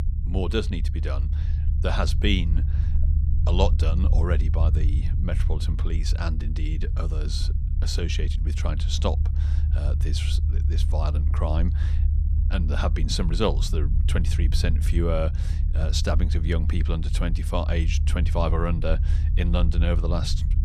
more does need to be done. There has been a lot done already by the Metropolitan Police and indeed others associated with trying to stop uh, this this violent crime. And there have been some results. There are 23% fewer uh, stabbings of young people under 25, aged 25 or under, in London over the last.